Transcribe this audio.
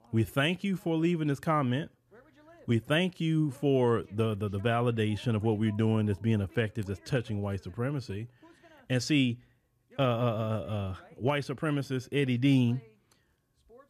We thank you for leaving this comment. We thank you for the, the, the validation of what we're doing that's being effective, that's touching white supremacy. And see, uh, uh, uh, uh, white supremacist Eddie Dean.